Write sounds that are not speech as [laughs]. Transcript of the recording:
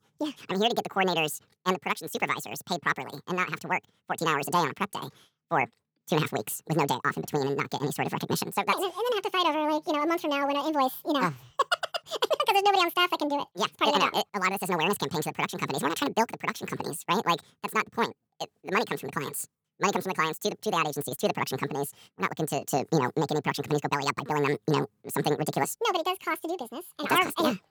Yeah. I'm here to get the coordinators and the production supervisors paid properly and not have to work 14 hours a day on a prep day for... Two and a half weeks with no day off in between and not get any sort of recognition. So that's right, and then have to fight over like, you know, a month from now when an invoice, you know, because oh. [laughs] there's nobody on the staff that can do it. Yeah. It's part it, of your I know, job. It, a lot of this is an awareness campaign to the production companies. And we're not trying to bilk the production companies, right? Like that's not the point. It, the money comes from the clients. Money comes from the clients to the to the ad agencies, to the production companies. We're not looking to to you know make any production companies go belly up by billing them you know something ridiculous no but it does cost to do business and, it does our, cost, and yeah